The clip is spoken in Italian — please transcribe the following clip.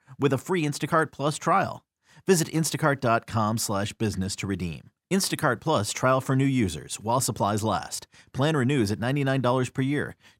with a free Instacart Plus trial. Visit Instacart.com/slash business to redeem. Instacart Plus trial for new users while supplies last. Plan renews at $99 per year,